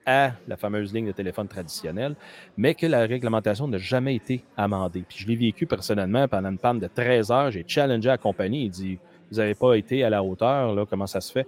à la fameuse ligne de téléphone traditionnelle, mais que la réglementation n'a jamais été amendée. Puis je l'ai vécu personnellement pendant une panne de 13 heures. J'ai challengé la compagnie. Il dit vous n'avez pas été à la hauteur. Là, comment ça se fait